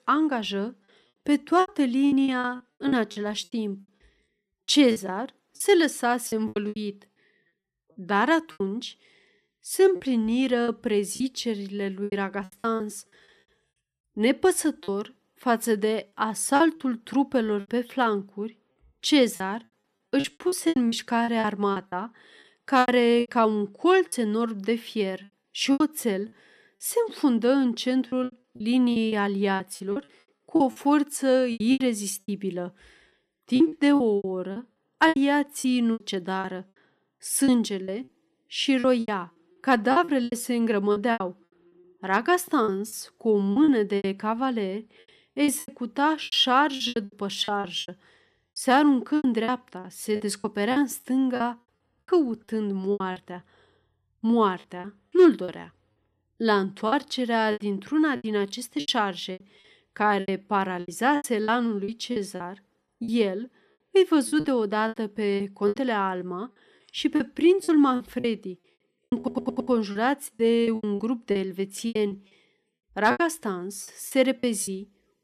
angajă pe toată linia în același timp. Cezar se lăsase învăluit, dar atunci se împliniră prezicerile lui Ragastans. Nepăsător față de asaltul trupelor pe flancuri, Cezar își puse în mișcare armata care, ca un colț enorm de fier și oțel, se înfundă în centrul liniei aliaților cu o forță irezistibilă. Timp de o oră, aliații nu cedară. Sângele și roia, cadavrele se îngrămădeau. Ragastans, cu o mână de cavaleri, executa șarjă după șarjă, se aruncă în dreapta, se descoperea în stânga, căutând moartea. Moartea nu-l dorea. La întoarcerea dintr-una din aceste șarje, care paralizase lanul lui Cezar, el îi văzut deodată pe Contele Alma și pe prințul Manfredi, înconjurați de un grup de elvețieni. Ragastans se repezi,